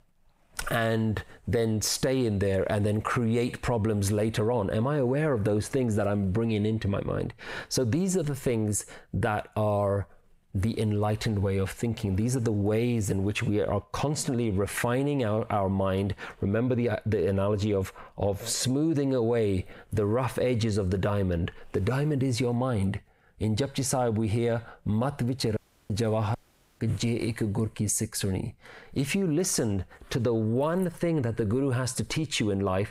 and then stay in there and then create problems later on? Am I aware of those things that I'm bringing into my mind? So these are the things that are. The enlightened way of thinking. These are the ways in which we are constantly refining our, our mind. Remember the, the analogy of, of smoothing away the rough edges of the diamond. The diamond is your mind. In Japji Sahib we hear, Matvich ratan manak je ek gurki suni. If you listen to the one thing that the Guru has to teach you in